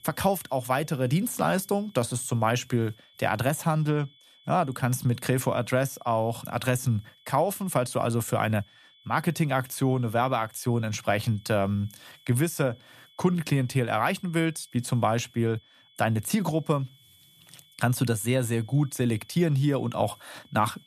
verkauft auch weitere Dienstleistungen, das ist zum Beispiel der Adresshandel. Ja, du kannst mit Crefo Address auch Adressen kaufen, falls du also für eine MarketingAktion, eine Werbeaktion entsprechend ähm, gewisse Kundenklientel erreichen willst wie zum Beispiel deine Zielgruppe kannst du das sehr sehr gut selektieren hier und auch nach